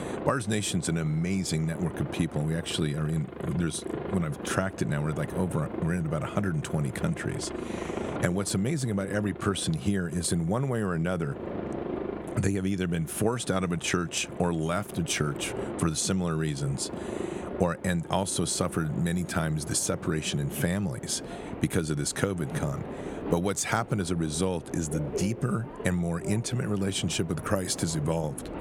Bars Nation's an amazing network of people. We actually are in. There's when I've tracked it now, we're like over. We're in about 120 countries. And what's amazing about every person here is, in one way or another, they have either been forced out of a church or left a church for the similar reasons. Or, and also suffered many times the separation in families because of this COVID con. But what's happened as a result is the deeper and more intimate relationship with Christ has evolved.